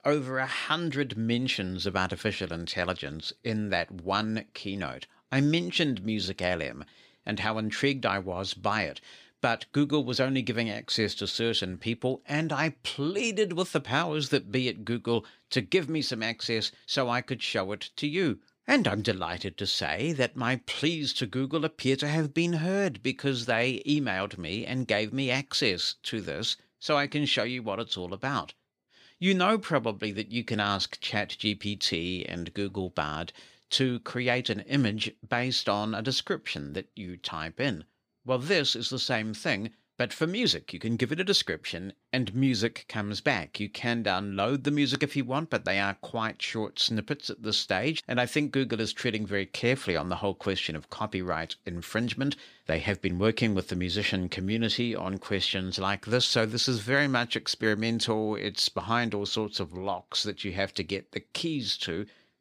over a hundred mentions of artificial intelligence in that one keynote, I mentioned Music LM and how intrigued I was by it. But Google was only giving access to certain people, and I pleaded with the powers that be at Google to give me some access so I could show it to you. And I'm delighted to say that my pleas to Google appear to have been heard because they emailed me and gave me access to this so I can show you what it's all about. You know, probably, that you can ask ChatGPT and Google Bard to create an image based on a description that you type in. Well, this is the same thing. But for music, you can give it a description and music comes back. You can download the music if you want, but they are quite short snippets at this stage. And I think Google is treading very carefully on the whole question of copyright infringement. They have been working with the musician community on questions like this. So this is very much experimental. It's behind all sorts of locks that you have to get the keys to.